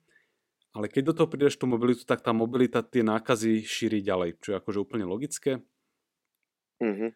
Ale keď do toho prídeš tú mobilitu, tak tá mobilita tie nákazy šíri ďalej, čo je akože úplne logické. Mm -hmm.